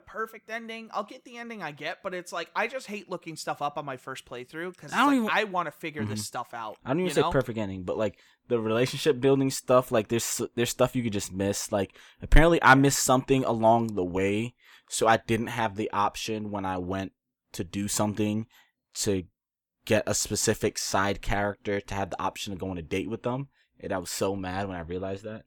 perfect ending. I'll get the ending I get, but it's like, I just hate looking stuff up on my first playthrough because I, like, even... I want to figure mm-hmm. this stuff out. I don't even you say know? perfect ending, but like the relationship building stuff, like, there's, there's stuff you could just miss. Like, apparently, I missed something along the way, so I didn't have the option when I went to do something to get a specific side character to have the option of going on a date with them. And I was so mad when I realized that.